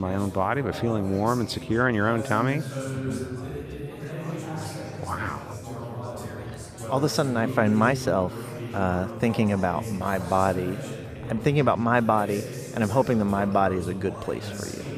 my own body but feeling warm and secure in your own tummy mm-hmm. wow all of a sudden i find myself uh, thinking about my body i'm thinking about my body and i'm hoping that my body is a good place for you